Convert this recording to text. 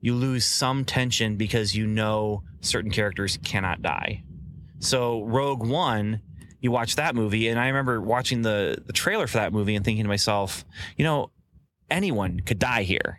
you lose some tension because you know certain characters cannot die. So, Rogue One, you watch that movie, and I remember watching the, the trailer for that movie and thinking to myself, you know, anyone could die here.